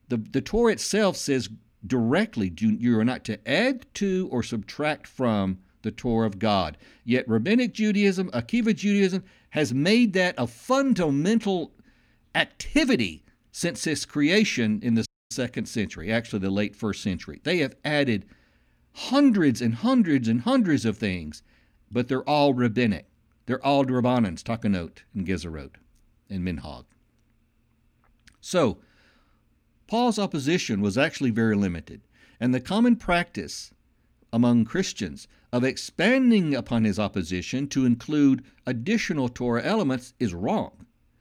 the Torah itself says directly, you, you are not to add to or subtract from the Torah of God. Yet, rabbinic Judaism, Akiva Judaism, has made that a fundamental activity. Since its creation in the 2nd century, actually the late 1st century, they have added hundreds and hundreds and hundreds of things, but they're all rabbinic. They're all drabanans, takanot and gezerot and minhag. So, Paul's opposition was actually very limited. And the common practice among Christians of expanding upon his opposition to include additional Torah elements is wrong